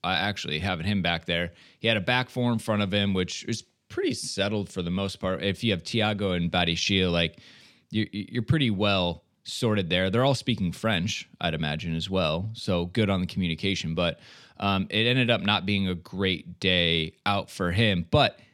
uh, actually having him back there. He had a back four in front of him, which is pretty settled for the most part. If you have Tiago and Badishia, like. You're pretty well sorted there. They're all speaking French, I'd imagine, as well. So good on the communication, but um, it ended up not being a great day out for him. But